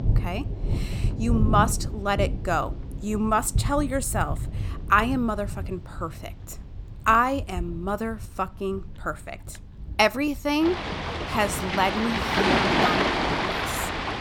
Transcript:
Okay. You must let it go. You must tell yourself, I am motherfucking perfect. I am motherfucking perfect. Everything has led me here on purpose.